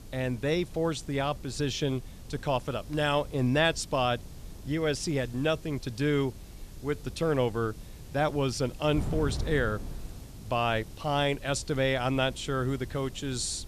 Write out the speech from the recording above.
and they force the opposition to cough it up. Now, in that spot, USC had nothing to do with the turnover. That was an unforced error by Pine, Esteve. I'm not sure who the coaches